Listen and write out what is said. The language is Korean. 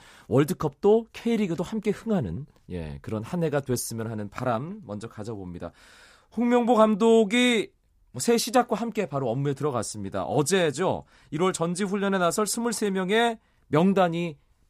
월드컵도 K리그도 함께 흥하는 그런 한 해가 됐으면 하는 바람 먼저 가져봅니다. 홍명보 감독이 새 시작과 함께 바로 업무에 들어갔습니다. 어제죠. 1월 전지훈련에 나설 23명의 명단이